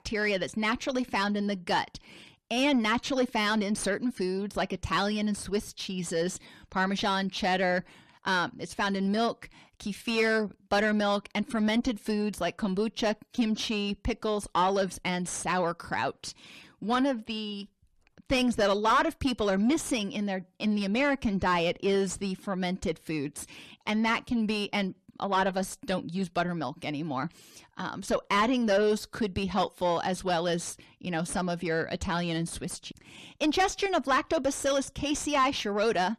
that's naturally found in the gut and naturally found in certain foods like italian and swiss cheeses parmesan cheddar um, it's found in milk kefir, buttermilk and fermented foods like kombucha kimchi pickles olives and sauerkraut one of the things that a lot of people are missing in their in the american diet is the fermented foods and that can be and a lot of us don't use buttermilk anymore um, so adding those could be helpful as well as you know some of your italian and swiss cheese ingestion of lactobacillus casei shirota